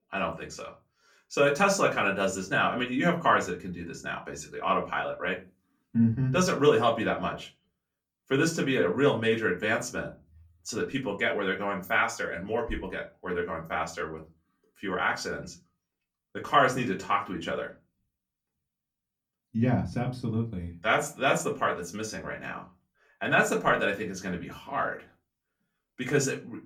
I don't think so. So Tesla kind of does this now. I mean, you have cars that can do this now, basically autopilot, right? Mm-hmm. Doesn't really help you that much. For this to be a real major advancement so that people get where they're going faster and more people get where they're going faster with fewer accidents the cars need to talk to each other. Yes, absolutely. That's that's the part that's missing right now. And that's the part that I think is going to be hard because it,